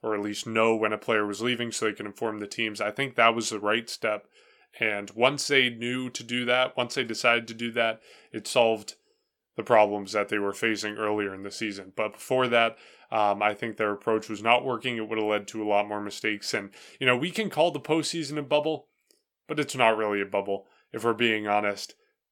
or at least know when a player was leaving so they can inform the teams. I think that was the right step. And once they knew to do that, once they decided to do that, it solved the problems that they were facing earlier in the season. But before that, um, I think their approach was not working. It would have led to a lot more mistakes. And, you know, we can call the postseason a bubble, but it's not really a bubble, if we're being honest.